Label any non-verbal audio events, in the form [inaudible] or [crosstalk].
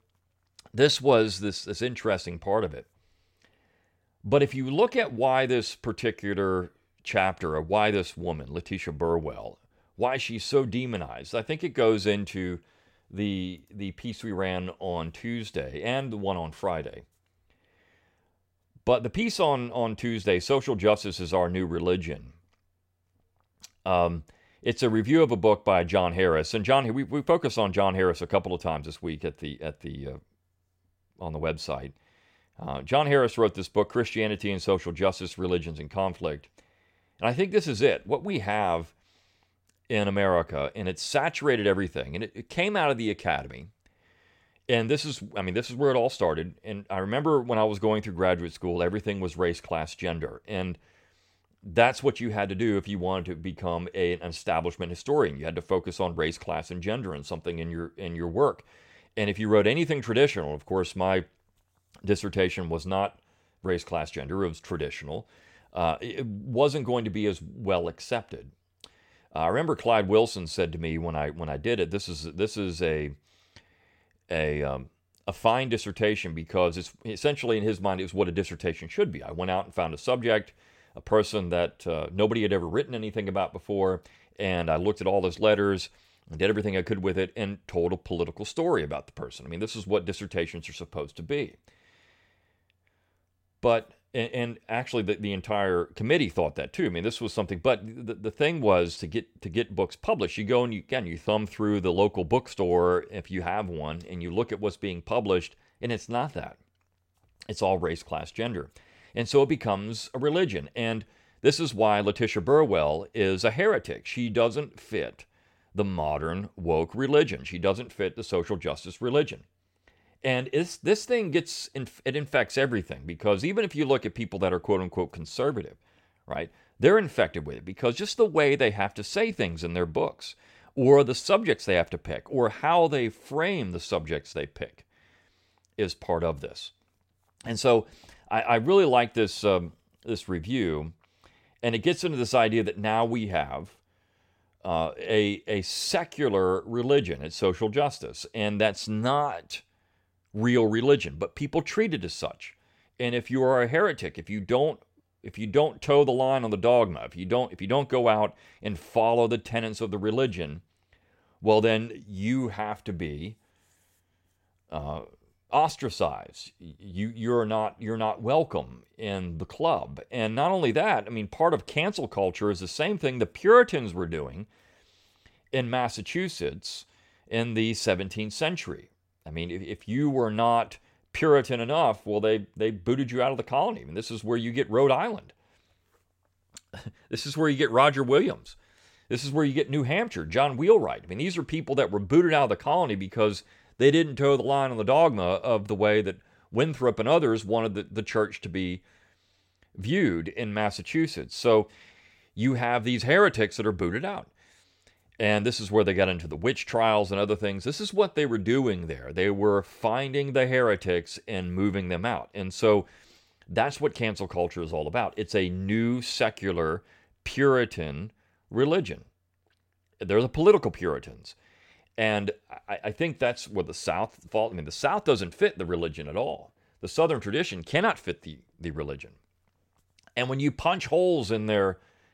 this was this this interesting part of it, but if you look at why this particular chapter, or why this woman, Letitia Burwell, why she's so demonized, I think it goes into the, the piece we ran on Tuesday and the one on Friday. But the piece on on Tuesday, "Social Justice Is Our New Religion," um, it's a review of a book by John Harris, and John, we we focus on John Harris a couple of times this week at the at the uh, on the website. Uh, John Harris wrote this book, Christianity and Social Justice, Religions and Conflict. And I think this is it. What we have in America, and it saturated everything, and it, it came out of the academy. And this is, I mean, this is where it all started. And I remember when I was going through graduate school, everything was race, class, gender. And that's what you had to do if you wanted to become a, an establishment historian. You had to focus on race, class, and gender and something in your in your work and if you wrote anything traditional of course my dissertation was not race class gender it was traditional uh, it wasn't going to be as well accepted uh, i remember clyde wilson said to me when i when i did it this is this is a, a, um, a fine dissertation because it's essentially in his mind it was what a dissertation should be i went out and found a subject a person that uh, nobody had ever written anything about before and i looked at all those letters did everything I could with it and told a political story about the person. I mean, this is what dissertations are supposed to be. But and, and actually, the, the entire committee thought that too. I mean, this was something. But the, the thing was to get to get books published. You go and you, again, you thumb through the local bookstore if you have one and you look at what's being published, and it's not that. It's all race, class, gender, and so it becomes a religion. And this is why Letitia Burwell is a heretic. She doesn't fit the modern woke religion she doesn't fit the social justice religion and it's, this thing gets it infects everything because even if you look at people that are quote unquote conservative right they're infected with it because just the way they have to say things in their books or the subjects they have to pick or how they frame the subjects they pick is part of this and so i, I really like this, um, this review and it gets into this idea that now we have uh, a a secular religion it's social justice and that's not real religion but people treat it as such and if you are a heretic if you don't if you don't toe the line on the dogma if you don't if you don't go out and follow the tenets of the religion well then you have to be uh, ostracize. You, you're, not, you're not welcome in the club. And not only that, I mean, part of cancel culture is the same thing the Puritans were doing in Massachusetts in the 17th century. I mean if, if you were not Puritan enough, well they they booted you out of the colony. I mean this is where you get Rhode Island. [laughs] this is where you get Roger Williams. This is where you get New Hampshire, John Wheelwright. I mean these are people that were booted out of the colony because they didn't toe the line on the dogma of the way that Winthrop and others wanted the, the church to be viewed in Massachusetts. So you have these heretics that are booted out. And this is where they got into the witch trials and other things. This is what they were doing there. They were finding the heretics and moving them out. And so that's what cancel culture is all about. It's a new secular Puritan religion, they're the political Puritans. And I, I think that's what the South fault. I mean, the South doesn't fit the religion at all. The Southern tradition cannot fit the, the religion. And when you punch holes in their